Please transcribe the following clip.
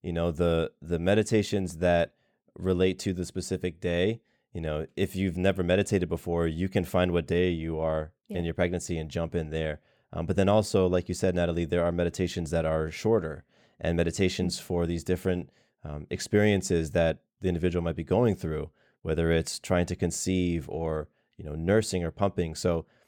You know the the meditations that relate to the specific day. You know, if you've never meditated before, you can find what day you are yeah. in your pregnancy and jump in there. Um, but then also, like you said, Natalie, there are meditations that are shorter and meditations for these different um, experiences that the individual might be going through whether it's trying to conceive or you know nursing or pumping so